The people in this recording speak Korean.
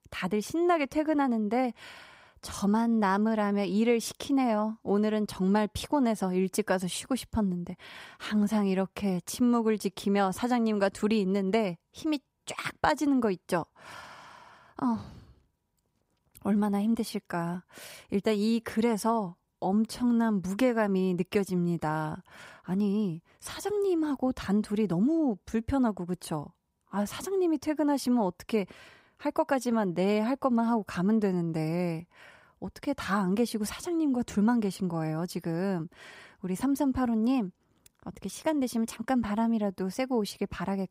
다들 신나게 퇴근하는데, 저만 남으라며 일을 시키네요. 오늘은 정말 피곤해서 일찍 가서 쉬고 싶었는데. 항상 이렇게 침묵을 지키며 사장님과 둘이 있는데 힘이 쫙 빠지는 거 있죠? 어, 얼마나 힘드실까. 일단 이 글에서 엄청난 무게감이 느껴집니다. 아니, 사장님하고 단 둘이 너무 불편하고, 그쵸? 아, 사장님이 퇴근하시면 어떻게. 할 것까지만 네할 것만 하고 가면 되는데 어떻게 다안 계시고 사장님과 둘만 계신 거예요, 지금. 우리 삼삼파루 님, 어떻게 시간 되시면 잠깐 바람이라도 쐬고 오시길